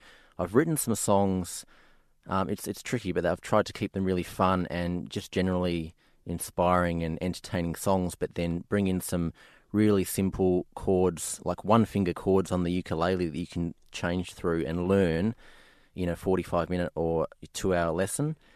I've written some songs um, it's it's tricky, but I've tried to keep them really fun and just generally inspiring and entertaining songs, but then bring in some really simple chords like one finger chords on the ukulele that you can change through and learn. You know, 45 minute or two hour lesson.